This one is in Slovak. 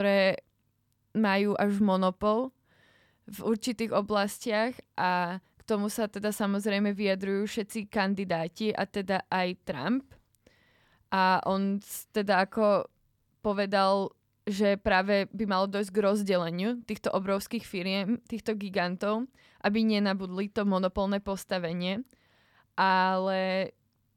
majú až monopol v určitých oblastiach a tomu sa teda samozrejme vyjadrujú všetci kandidáti a teda aj Trump. A on teda ako povedal, že práve by malo dojsť k rozdeleniu týchto obrovských firiem, týchto gigantov, aby nenabudli to monopolné postavenie. Ale